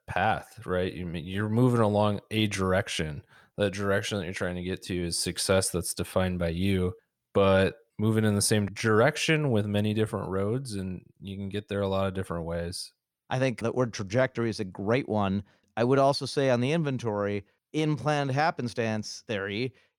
path right you mean you're moving along a direction the direction that you're trying to get to is success that's defined by you but moving in the same direction with many different roads and you can get there a lot of different ways i think the word trajectory is a great one i would also say on the inventory in planned happenstance theory